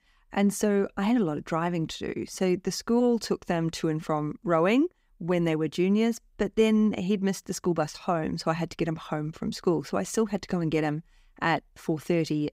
and so i had a lot of driving to do. so the school took them to and from rowing when they were juniors. but then he'd missed the school bus home, so i had to get him home from school. so i still had to go and get him at